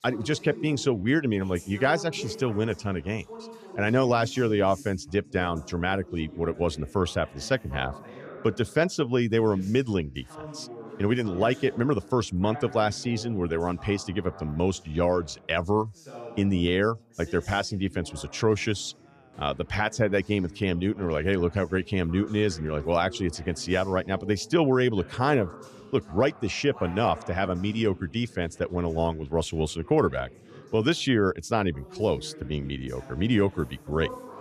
It just kept being so weird to me. I'm like, you guys actually still win a ton of games. And I know last year the offense dipped down dramatically. What it was in the first half of the second half. But defensively, they were a middling defense. You know, we didn't like it. Remember the first month of last season where they were on pace to give up the most yards ever in the air? Like their passing defense was atrocious. Uh, the Pats had that game with Cam Newton or we were like, hey, look how great Cam Newton is. And you're like, well, actually, it's against Seattle right now. But they still were able to kind of look right the ship enough to have a mediocre defense that went along with Russell Wilson a quarterback. Well, this year, it's not even close to being mediocre. Mediocre would be great.